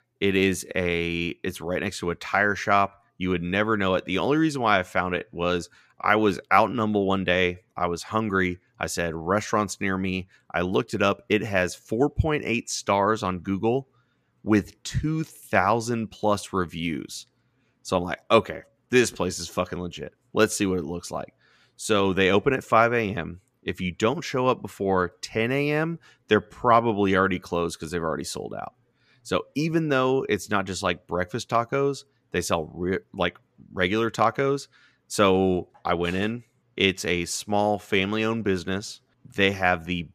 It is a it's right next to a tire shop. You would never know it. The only reason why I found it was I was out in Umble one day. I was hungry. I said restaurants near me. I looked it up. It has 4.8 stars on Google. With 2,000 plus reviews. So I'm like, okay, this place is fucking legit. Let's see what it looks like. So they open at 5 a.m. If you don't show up before 10 a.m., they're probably already closed because they've already sold out. So even though it's not just like breakfast tacos, they sell re- like regular tacos. So I went in. It's a small family owned business, they have the